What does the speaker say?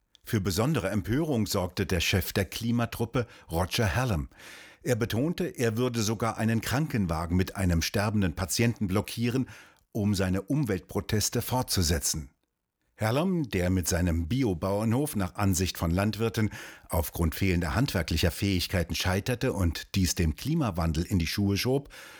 Für besondere Empörung sorgte der Chef der Klimatruppe Roger Hallam. Er betonte, er würde sogar einen Krankenwagen mit einem sterbenden Patienten blockieren, um seine Umweltproteste fortzusetzen. Hallam, der mit seinem Biobauernhof nach Ansicht von Landwirten aufgrund fehlender handwerklicher Fähigkeiten scheiterte und dies dem Klimawandel in die Schuhe schob,